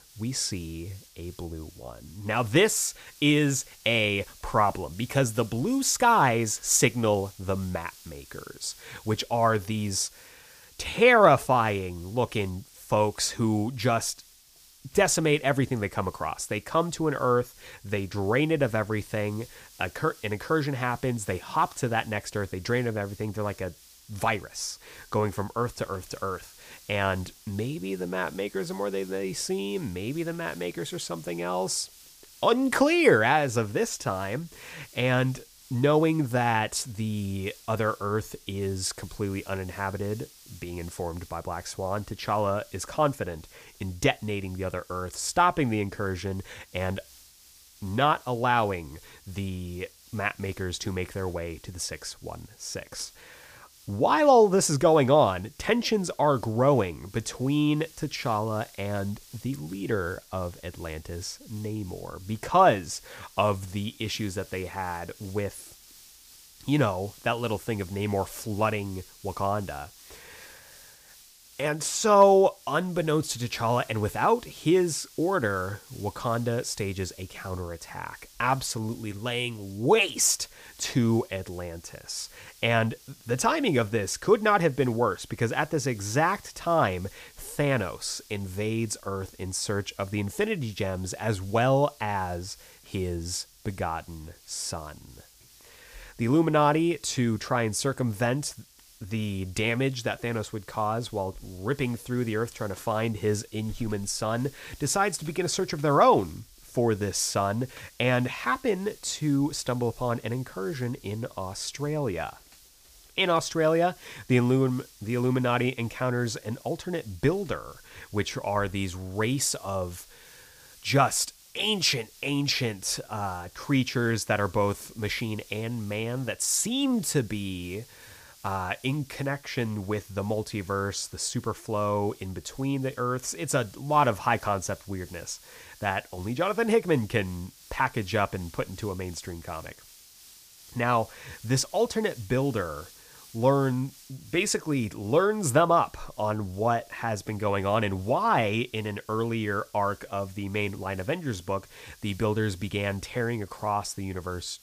we see a blue one. Now this is a problem, because the blue skies signal the mapmakers, which are these terrifying-looking folks who just... Decimate everything they come across. They come to an earth, they drain it of everything, an incursion happens, they hop to that next earth, they drain it of everything. They're like a virus going from earth to earth to earth. And maybe the map makers are more than they, they seem. Maybe the map makers are something else. Unclear as of this time. And Knowing that the other earth is completely uninhabited, being informed by Black Swan, T'Challa is confident in detonating the other earth, stopping the incursion, and not allowing the mapmakers to make their way to the 616. While all this is going on, tensions are growing between T'Challa and the leader of Atlantis, Namor, because of the issues that they had with, you know, that little thing of Namor flooding Wakanda. And so, unbeknownst to T'Challa and without his order, Wakanda stages a counterattack, absolutely laying waste to Atlantis. And the timing of this could not have been worse because at this exact time, Thanos invades Earth in search of the Infinity Gems as well as his begotten son. The Illuminati, to try and circumvent the damage that thanos would cause while ripping through the earth trying to find his inhuman son decides to begin a search of their own for this son and happen to stumble upon an incursion in australia in australia the, Illum- the illuminati encounters an alternate builder which are these race of just ancient ancient uh creatures that are both machine and man that seem to be uh, in connection with the multiverse the superflow in between the earths it's a lot of high concept weirdness that only jonathan hickman can package up and put into a mainstream comic now this alternate builder learn basically learns them up on what has been going on and why in an earlier arc of the main line avengers book the builders began tearing across the universe